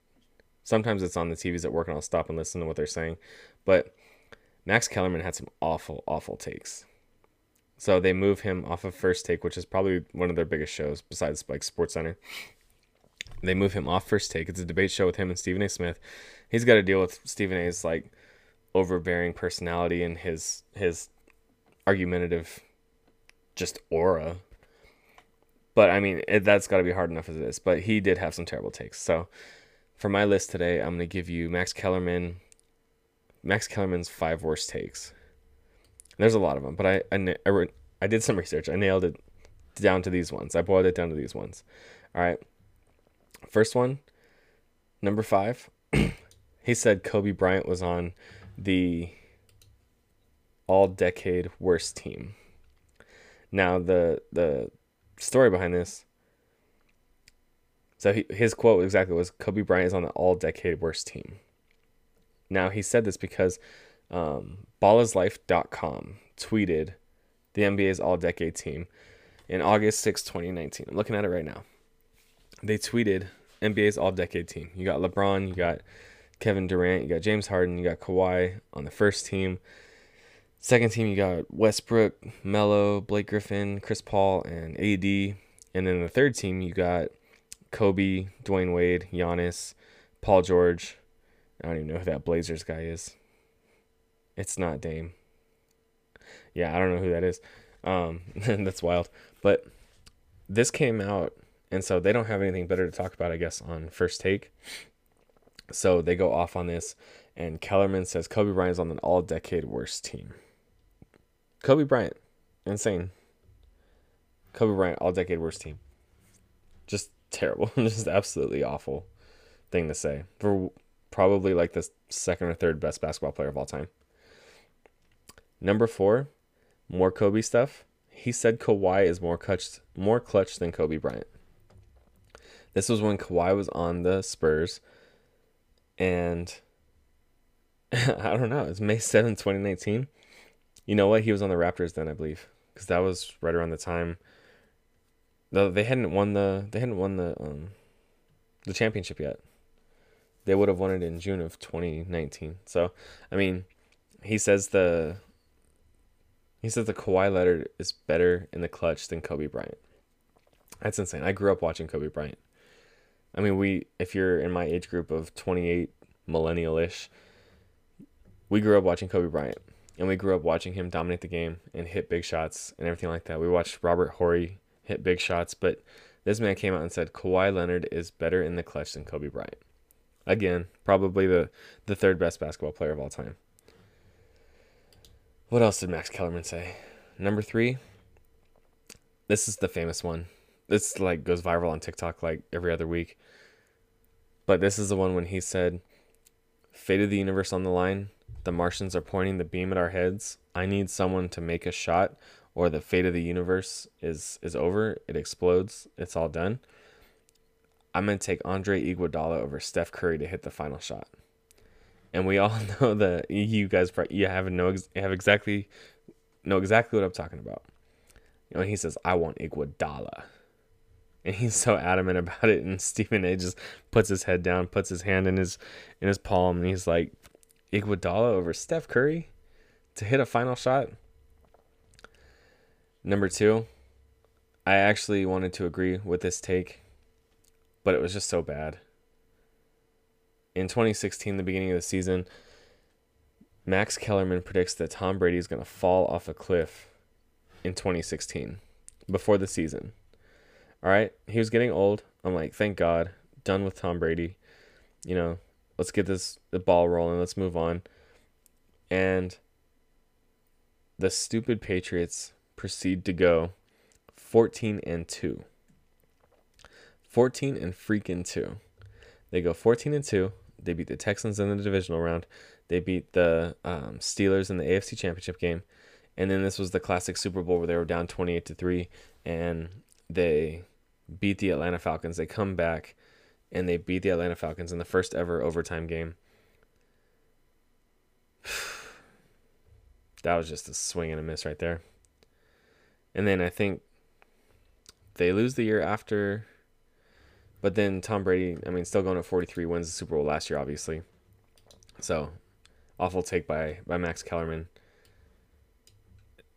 sometimes it's on the TVs at work and I'll stop and listen to what they're saying. but Max Kellerman had some awful awful takes. So they move him off of first take, which is probably one of their biggest shows besides like Sports Center. They move him off first take. It's a debate show with him and Stephen A. Smith. He's got to deal with Stephen A.'s like overbearing personality and his his argumentative just aura. But I mean, it, that's got to be hard enough as it is. But he did have some terrible takes. So for my list today, I'm going to give you Max Kellerman, Max Kellerman's five worst takes. And there's a lot of them, but I I, I, re- I did some research. I nailed it down to these ones. I boiled it down to these ones. All right. First one, number five. he said Kobe Bryant was on the all-decade worst team. Now the the story behind this. So he, his quote exactly was Kobe Bryant is on the all-decade worst team. Now he said this because um, ballislife.com tweeted the NBA's all-decade team in August 6, 2019. I'm looking at it right now. They tweeted, NBA's All-Decade Team. You got LeBron, you got Kevin Durant, you got James Harden, you got Kawhi on the first team. Second team, you got Westbrook, Melo, Blake Griffin, Chris Paul, and AD. And then the third team, you got Kobe, Dwayne Wade, Giannis, Paul George. I don't even know who that Blazers guy is. It's not Dame. Yeah, I don't know who that is. Um, that's wild. But this came out... And so they don't have anything better to talk about I guess on first take. So they go off on this and Kellerman says Kobe Bryant's on an all-decade worst team. Kobe Bryant. Insane. Kobe Bryant all-decade worst team. Just terrible, just absolutely awful thing to say for probably like the second or third best basketball player of all time. Number 4, more Kobe stuff. He said Kawhi is more clutched more clutch than Kobe Bryant. This was when Kawhi was on the Spurs and I don't know, it's May 7, 2019. You know what? He was on the Raptors then, I believe, cuz that was right around the time. They no, they hadn't won the they hadn't won the um, the championship yet. They would have won it in June of 2019. So, I mean, he says the he says the Kawhi letter is better in the clutch than Kobe Bryant. That's insane. I grew up watching Kobe Bryant I mean, we, if you're in my age group of 28, millennial ish, we grew up watching Kobe Bryant and we grew up watching him dominate the game and hit big shots and everything like that. We watched Robert Horry hit big shots, but this man came out and said, Kawhi Leonard is better in the clutch than Kobe Bryant. Again, probably the, the third best basketball player of all time. What else did Max Kellerman say? Number three, this is the famous one. This like goes viral on TikTok like every other week, but this is the one when he said, "Fate of the universe on the line. The Martians are pointing the beam at our heads. I need someone to make a shot, or the fate of the universe is, is over. It explodes. It's all done. I'm gonna take Andre Iguodala over Steph Curry to hit the final shot, and we all know that you guys you have know have exactly know exactly what I'm talking about. You know, and he says, I want Iguodala." And he's so adamant about it and Stephen A just puts his head down, puts his hand in his in his palm and he's like, Iguadala over Steph Curry to hit a final shot. Number two, I actually wanted to agree with this take, but it was just so bad. In 2016, the beginning of the season, Max Kellerman predicts that Tom Brady is gonna fall off a cliff in 2016 before the season. Alright, he was getting old. I'm like, thank God. Done with Tom Brady. You know, let's get this the ball rolling. Let's move on. And the stupid Patriots proceed to go fourteen and two. Fourteen and freaking two. They go fourteen and two. They beat the Texans in the divisional round. They beat the um, Steelers in the AFC Championship game. And then this was the classic Super Bowl where they were down twenty eight to three and they beat the Atlanta Falcons. They come back and they beat the Atlanta Falcons in the first ever overtime game. that was just a swing and a miss right there. And then I think they lose the year after. But then Tom Brady, I mean, still going to 43, wins the Super Bowl last year, obviously. So, awful take by, by Max Kellerman.